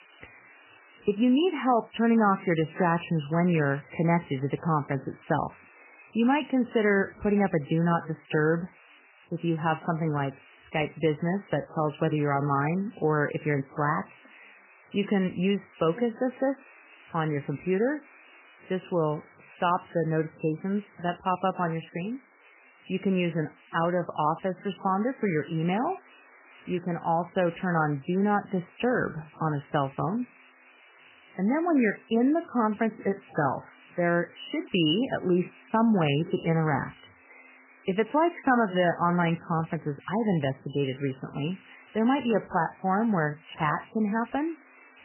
If you need help turning off your distractions when you're connected to the conference itself, you might consider putting up a Do Not Disturb if you have something like Skype Business that tells whether you're online or if you're in Slack. You can use Focus Assist on your computer. This will stop the notifications that pop up on your screen. You can use an Out of Office responder for your email. You can also turn on Do Not Disturb on a cell phone. And then, when you're in the conference itself, there should be at least some way to interact. If it's like some of the online conferences I've investigated recently, there might be a platform where chat can happen.